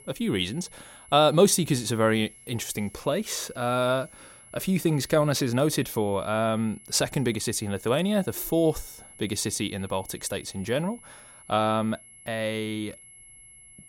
a few reasons. Uh, mostly because it's a very interesting place. Uh, a few things Kaunas is noted for um, the second biggest city in Lithuania, the fourth biggest city in the Baltic states in general, um, a